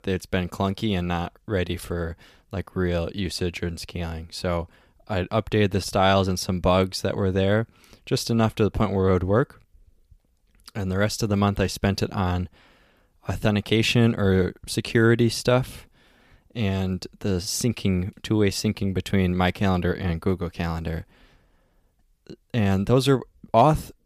it's been clunky and not ready for like real usage and scaling. So I updated the styles and some bugs that were there, just enough to the point where it would work. And the rest of the month I spent it on. Authentication or security stuff and the syncing, two way syncing between my calendar and Google Calendar. And those are auth